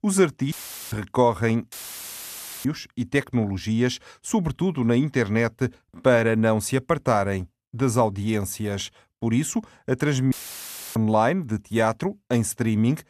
os artistas recorrem meios e tecnologias, sobretudo na internet, para não se apartarem das audiências. Por isso, a transmissão online de teatro, em streaming,